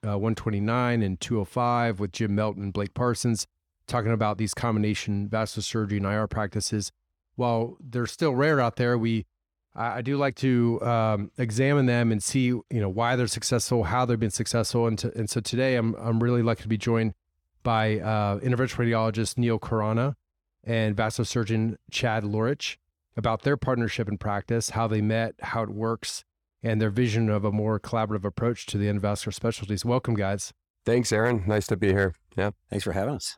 129 and two hundred five, with Jim Melton and Blake Parsons, talking about these combination vascular surgery and IR practices. While they're still rare out there, we I, I do like to um, examine them and see you know why they're successful, how they've been successful, and, to, and so today I'm I'm really lucky to be joined by uh, interventional radiologist Neil Corona and vascular surgeon Chad Lorich. About their partnership in practice, how they met, how it works, and their vision of a more collaborative approach to the endovascular specialties. Welcome, guys. Thanks, Aaron. Nice to be here. Yeah. Thanks for having us.